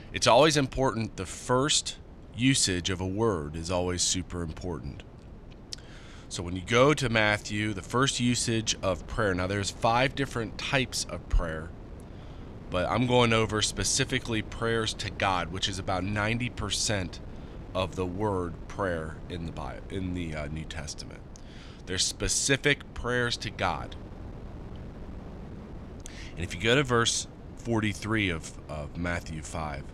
it's always important the first usage of a word is always super important. So when you go to Matthew, the first usage of prayer, now there's five different types of prayer but I'm going over specifically prayers to God, which is about 90% of the word prayer in the Bible, in the uh, New Testament. There's specific prayers to God. And if you go to verse 43 of, of Matthew